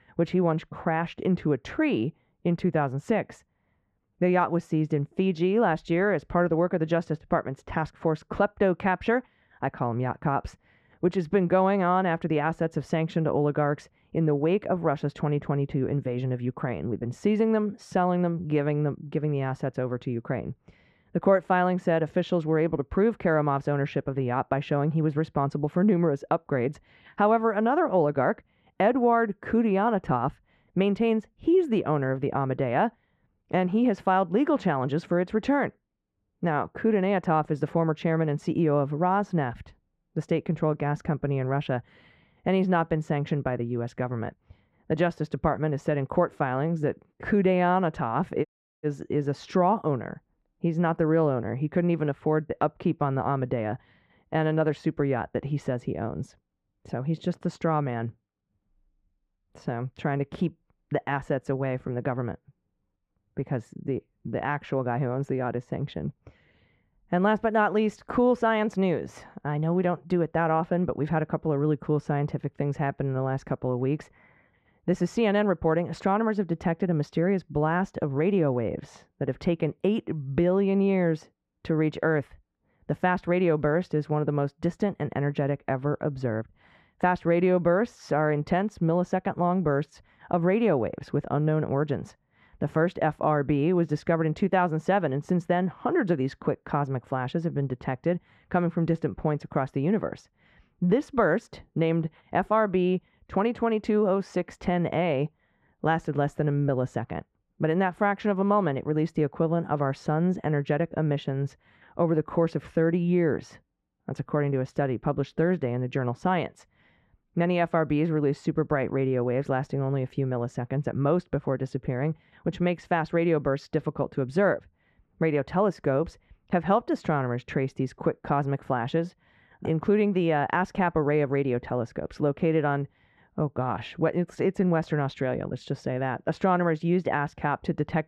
which he once crashed into a tree in 2006. The yacht was seized in Fiji last year as part of the work of the Justice Department's Task Force Klepto Capture, I call them yacht cops, which has been going on after the assets of sanctioned oligarchs in the wake of Russia's 2022 invasion of Ukraine. We've been seizing them, selling them, giving them giving the assets over to Ukraine. The court filing said officials were able to prove Karamov's ownership of the yacht by showing he was responsible for numerous upgrades. However, another oligarch, Eduard kudyanatov maintains he's the owner of the Amadea and he has filed legal challenges for its return. Now, kudyanatov is the former chairman and CEO of Rosneft, the state controlled gas company in Russia, and he's not been sanctioned by the U.S. government. The Justice Department has said in court filings that Kudyanatov is, is a straw owner. He's not the real owner. He couldn't even afford the upkeep on the Amadea and another super yacht that he says he owns. So he's just the straw man. So trying to keep the assets away from the government because the the actual guy who owns the yacht is sanctioned. And last but not least, cool science news. I know we don't do it that often, but we've had a couple of really cool scientific things happen in the last couple of weeks. This is CNN reporting. Astronomers have detected a mysterious blast of radio waves that have taken 8 billion years to reach Earth. The fast radio burst is one of the most distant and energetic ever observed. Fast radio bursts are intense, millisecond long bursts of radio waves with unknown origins. The first FRB was discovered in 2007, and since then, hundreds of these quick cosmic flashes have been detected coming from distant points across the universe. This burst named FRB 20220610A lasted less than a millisecond but in that fraction of a moment it released the equivalent of our sun's energetic emissions over the course of 30 years that's according to a study published thursday in the journal science many frbs release super bright radio waves lasting only a few milliseconds at most before disappearing which makes fast radio bursts difficult to observe radio telescopes have helped astronomers trace these quick cosmic flashes Including the uh, ASCAP array of radio telescopes located on, oh gosh, it's, it's in Western Australia, let's just say that. Astronomers used ASCAP to